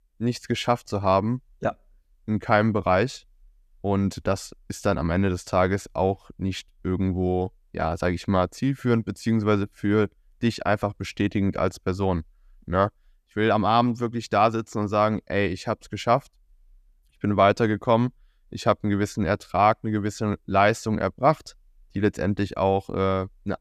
nichts geschafft zu haben. Ja. In keinem Bereich. Und das ist dann am Ende des Tages auch nicht irgendwo, ja, sag ich mal, zielführend, beziehungsweise für dich einfach bestätigend als Person. ne Ich will am Abend wirklich da sitzen und sagen: Ey, ich hab's geschafft. Ich bin weitergekommen. Ich habe einen gewissen Ertrag, eine gewisse Leistung erbracht. Die letztendlich auch äh, eine